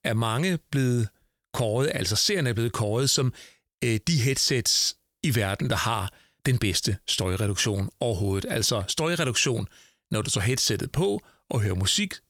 er mange blevet kåret, altså serne er blevet kåret som de headsets i verden, der har den bedste støjreduktion overhovedet. Altså støjreduktion, når du så headsettet på og hører musik,